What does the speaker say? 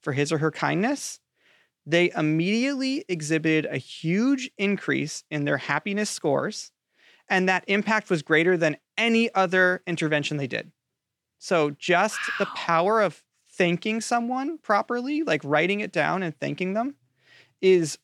for his or her kindness, they immediately exhibited a huge increase in their happiness scores, and that impact was greater than any other intervention they did. So just wow. the power of Thanking someone properly, like writing it down and thanking them, is